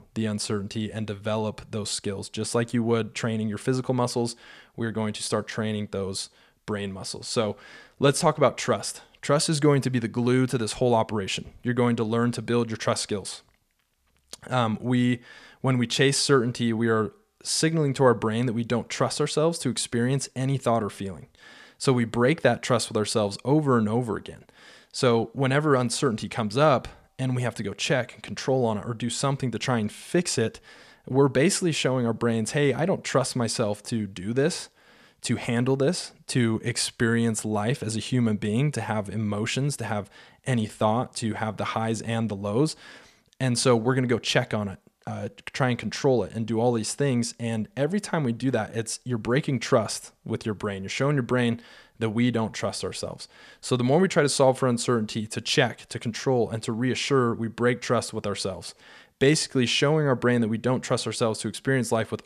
the uncertainty and develop those skills. Just like you would training your physical muscles, we're going to start training those brain muscles. So, let's talk about trust. Trust is going to be the glue to this whole operation. You're going to learn to build your trust skills. Um, we, when we chase certainty, we are signaling to our brain that we don't trust ourselves to experience any thought or feeling. So, we break that trust with ourselves over and over again. So, whenever uncertainty comes up, and we have to go check and control on it or do something to try and fix it. We're basically showing our brains hey, I don't trust myself to do this, to handle this, to experience life as a human being, to have emotions, to have any thought, to have the highs and the lows. And so we're gonna go check on it. Uh, try and control it and do all these things and every time we do that it's you're breaking trust with your brain you're showing your brain that we don't trust ourselves so the more we try to solve for uncertainty to check to control and to reassure we break trust with ourselves basically showing our brain that we don't trust ourselves to experience life with